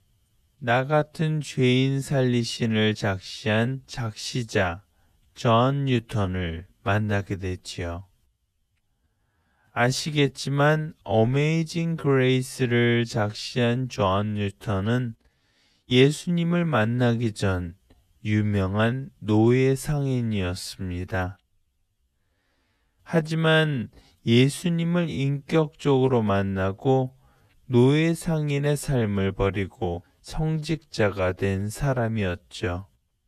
나 같은 죄인 살리신을 작시한 작시자 존 뉴턴을 만나게 됐지요. 아시겠지만 어메이징 그레이스를 작시한 존 뉴턴은 예수님을 만나기 전 유명한 노예 상인이었습니다. 하지만 예수님을 인격적으로 만나고 노예 상인의 삶을 버리고 성직자가 된 사람이었죠.